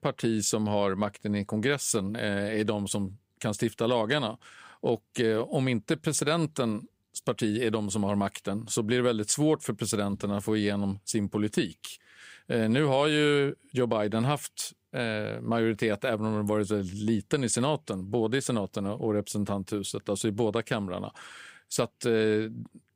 parti som har makten i kongressen är de som kan stifta lagarna. Och om inte presidentens parti är de som har makten så blir det väldigt svårt för presidenten att få igenom sin politik. Nu har ju Joe Biden haft majoritet, även om den varit liten i senaten, både i senaten och representanthuset, alltså i båda kamrarna. Så att,